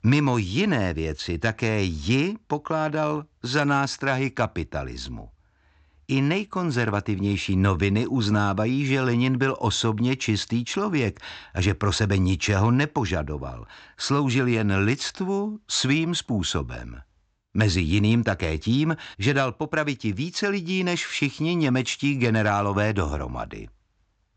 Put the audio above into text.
Mimo jiné věci také ji pokládal za nástrahy kapitalismu. I nejkonzervativnější noviny uznávají, že Lenin byl osobně čistý člověk a že pro sebe ničeho nepožadoval. Sloužil jen lidstvu svým způsobem. Mezi jiným také tím, že dal popraviti více lidí než všichni němečtí generálové dohromady.